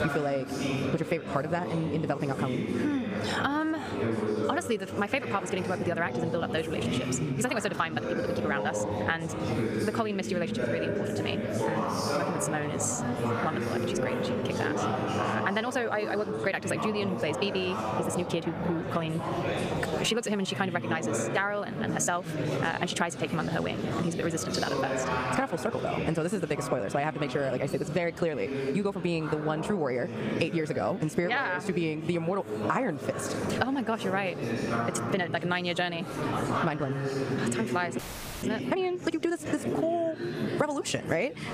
you feel like, was your favorite part of that in, in developing out Colleen? Hmm. Um, honestly, the, my favorite part was getting to work with the other actors and build up those relationships mm. because I think we're so defined by the people that we keep around us, and the Colleen Misty relationship is really important to me. And working with Simone is wonderful. I mean, she's great and she kicks ass. Uh, and then also, I, I work with great actors like Julian, who plays BB. He's this new kid who, who Colleen. She looks at him and she kind of recognizes Daryl and and herself, uh, and she tries to take him under her wing. And he's a bit resistant to that at first. It's kind of full circle though. And so this is the biggest spoiler. So I have to make sure like I say this very clearly. You go from being the one true warrior eight years ago in Spirit yeah. Warriors to being the immortal iron fist. Oh my gosh, you're right. It's been a like a nine year journey. Mind blown. Ugh, time flies, doesn't it? I mean, like you do this this cool revolution right